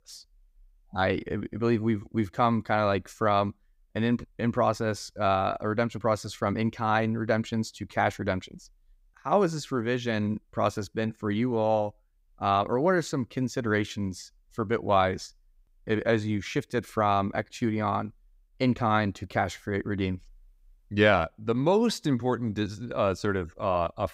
I, I believe we've we've come kind of like from an in, in process uh, a redemption process from in kind redemptions to cash redemptions. How has this revision process been for you all, uh, or what are some considerations for Bitwise as you shifted from execution in kind to cash create redeem? Yeah, the most important uh, sort of uh, a